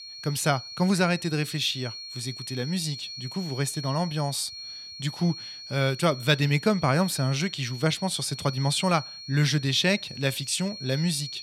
comme ça quand vous arrêtez de réfléchir vous écoutez la musique du coup vous restez dans l'ambiance du coup euh, tu vois Vadémécom, par exemple c'est un jeu qui joue vachement sur ces trois dimensions là le jeu d'échecs la fiction la musique